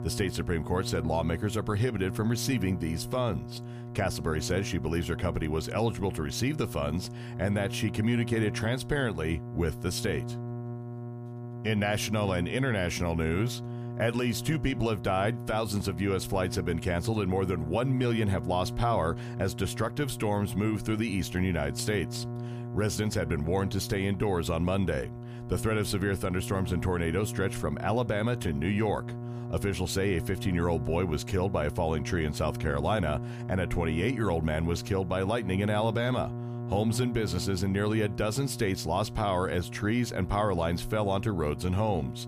The state Supreme Court said lawmakers are prohibited from receiving these funds. Castleberry says she believes her company was eligible to receive the funds and that she communicated transparently with the state. In national and international news, at least two people have died. Thousands of U.S. flights have been canceled, and more than one million have lost power as destructive storms move through the eastern United States. Residents have been warned to stay indoors on Monday. The threat of severe thunderstorms and tornadoes stretched from Alabama to New York. Officials say a 15-year-old boy was killed by a falling tree in South Carolina, and a 28-year-old man was killed by lightning in Alabama. Homes and businesses in nearly a dozen states lost power as trees and power lines fell onto roads and homes.